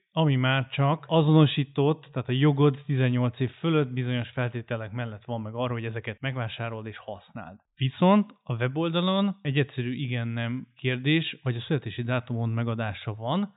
ami már csak azonosított, tehát a jogod 18 év fölött bizonyos feltételek mellett van meg arra, hogy ezeket megvásárold és használd. Viszont a weboldalon egy egyszerű igen-nem kérdés, vagy a születési dátumon megadása van,